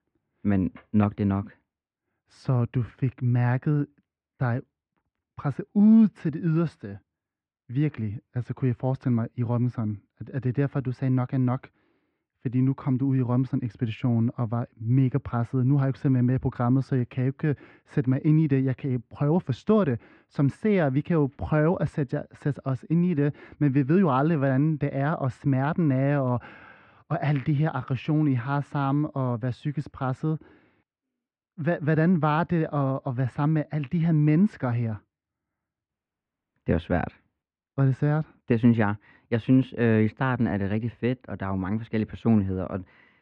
men nok det er nok. Så du fik mærket dig presse ud til det yderste? Virkelig? Altså kunne jeg forestille mig i Robinson, at, at det er derfor, at du sagde nok er nok? Fordi nu kom du ud i Robinson ekspeditionen og var mega presset. Nu har jeg jo ikke mig med i programmet, så jeg kan jo ikke sætte mig ind i det. Jeg kan prøve at forstå det. Som ser, vi kan jo prøve at sætte, os ind i det, men vi ved jo aldrig, hvordan det er, og smerten er, og og alle de her agression, I har sammen, og være psykisk presset. H- hvordan var det at, at være sammen med alle de her mennesker her? Det var svært. Var det svært? Det synes jeg. Jeg synes, øh, i starten er det rigtig fedt, og der er jo mange forskellige personligheder. Og